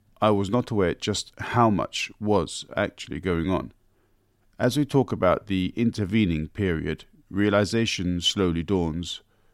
I was not aware just how much was actually going on. As we talk about the intervening period, realization slowly dawns,